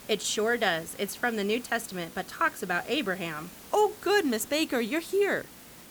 it sure does it's from the new testament but talks about abraham oh good miss baker you're here